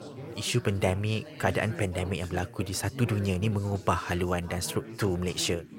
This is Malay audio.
isu pandemik, keadaan pandemik yang berlaku di satu dunia ni mengubah haluan dan struktur Malaysia